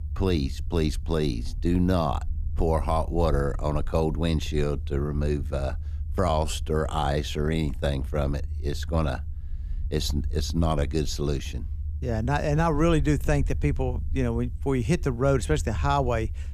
please, please, please do not pour hot water on a cold windshield to remove uh, – frost or ice or anything from it it's gonna it's it's not a good solution yeah and I, and I really do think that people you know before you hit the road especially the highway